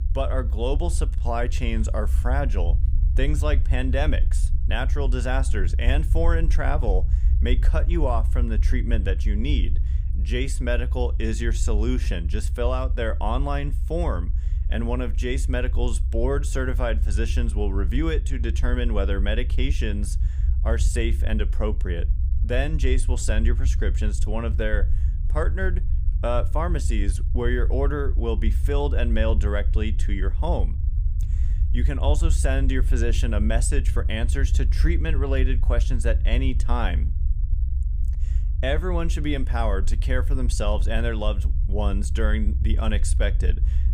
but our global supply chains are fragile. Things like pandemics, natural disasters, and foreign travel may cut you off from the treatment that you need. Jace Medical is your solution. Just fill out their online form and one of Jace Medical's board certified physicians will review it to determine whether medications are safe and appropriate. Then Jace will send your prescriptions to one of their partnered uh, pharmacies where your order will be filled and mailed directly to your home. You can also send your physician a message for answers to treatment related questions at any time. Everyone should be empowered to care for themselves and their loved ones during the unexpected.